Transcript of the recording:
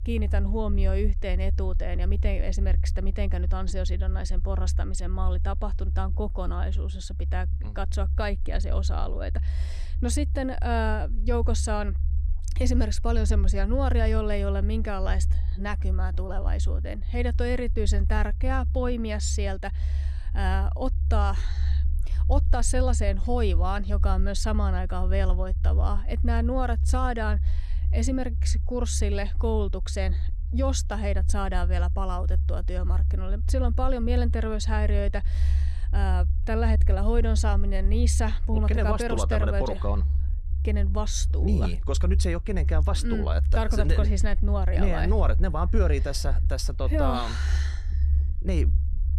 kiinnitän huomioon yhteen etuuteen ja miten, esimerkiksi, miten nyt ansiosidonnaisen porrastamisen malli tapahtuu, niin tämä on kokonaisuus, jossa pitää katsoa kaikkia se osa-alueita. No sitten joukossa on Esimerkiksi paljon sellaisia nuoria, joille ei ole minkäänlaista näkymää tulevaisuuteen. Heidät on erityisen tärkeää poimia sieltä Ottaa, ottaa sellaiseen hoivaan, joka on myös samaan aikaan velvoittavaa. Että nämä nuoret saadaan esimerkiksi kurssille, koulutukseen, josta heidät saadaan vielä palautettua työmarkkinoille. Sillä on paljon mielenterveyshäiriöitä. Tällä hetkellä hoidon saaminen niissä. Mutta kenen vastuulla porukka on? Kenen vastuulla? Niin, koska nyt se ei ole kenenkään vastuulla. Mm, että tarkoitatko se, ne, siis näitä nuoria? Ne vai? nuoret, ne vaan pyörii tässä, tässä tota,